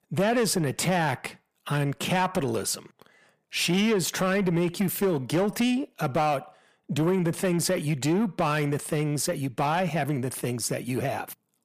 That is an attack on capitalism. She is trying to make you feel guilty about doing the things that you do, buying the things that you buy, having the things that you have.